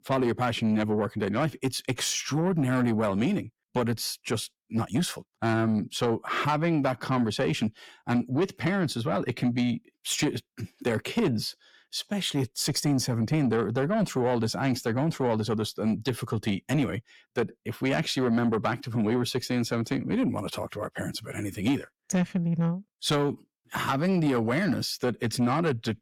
follow your passion and never work a day in your life it's extraordinarily well meaning but it's just not useful um so having that conversation and with parents as well it can be stu- their kids Especially at 16, 17, they're, they're going through all this angst. They're going through all this other st- difficulty anyway. That if we actually remember back to when we were 16 and 17, we didn't want to talk to our parents about anything either. Definitely not. So, having the awareness that it's not a